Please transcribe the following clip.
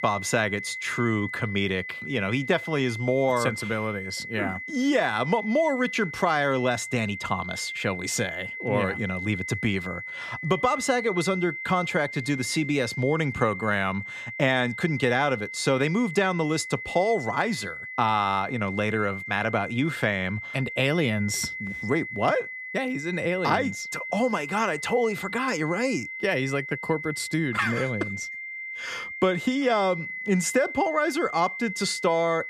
Bob Saget's true comedic, you know, he definitely is more sensibilities. Yeah. Yeah. More Richard Pryor, less Danny Thomas, shall we say, or, yeah. you know, leave it to Beaver. But Bob Saget was under contract to do the CBS morning program and couldn't get out of it. So they moved down the list to Paul Riser. Uh, you know, later of Mad About You fame and Aliens. Wait, what? Yeah, he's in Aliens. I... Oh my god, I totally forgot. You're right. Yeah, he's like the corporate stooge in Aliens. But he, um, instead, Paul Reiser opted to star